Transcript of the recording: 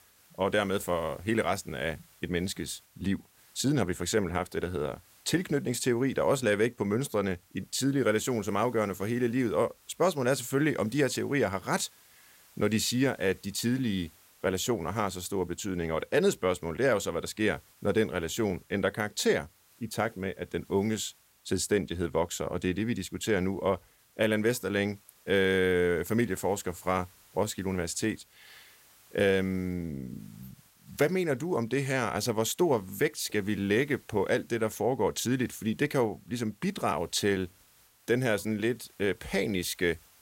og dermed for hele resten af et menneskes liv. Siden har vi for eksempel haft det, der hedder tilknytningsteori, der også lagde vægt på mønstrene i den tidlige relation, som afgørende for hele livet. Og spørgsmålet er selvfølgelig, om de her teorier har ret, når de siger, at de tidlige relationer har så stor betydning. Og et andet spørgsmål, det er jo så, hvad der sker, når den relation ændrer karakter i takt med, at den unges selvstændighed vokser. Og det er det, vi diskuterer nu. Og Allan Westerling, øh, familieforsker fra Roskilde Universitet, øh, hvad mener du om det her? Altså hvor stor vægt skal vi lægge på alt det der foregår tidligt, fordi det kan jo ligesom bidrage til den her sådan lidt øh, paniske